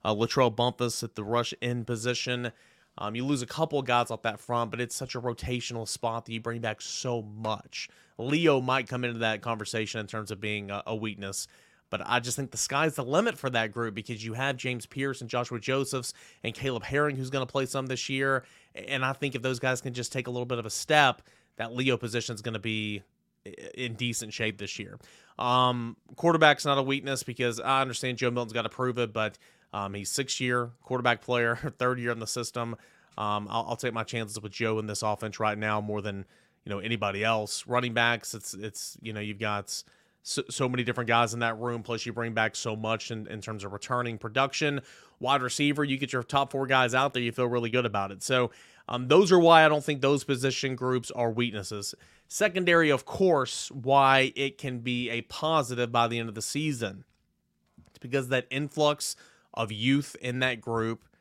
uh, Latrell Bumpus at the rush in position. Um, you lose a couple of guys off that front, but it's such a rotational spot that you bring back so much. Leo might come into that conversation in terms of being uh, a weakness. But I just think the sky's the limit for that group because you have James Pierce and Joshua Josephs and Caleb Herring, who's going to play some this year. And I think if those guys can just take a little bit of a step, that Leo position is going to be in decent shape this year. Um, quarterback's not a weakness because I understand Joe Milton's got to prove it, but um, he's six-year quarterback player, third year in the system. Um, I'll, I'll take my chances with Joe in this offense right now more than you know anybody else. Running backs, it's it's you know you've got. So, so many different guys in that room. Plus you bring back so much in, in terms of returning production, wide receiver, you get your top four guys out there. You feel really good about it. So, um, those are why I don't think those position groups are weaknesses. Secondary, of course, why it can be a positive by the end of the season. It's because of that influx of youth in that group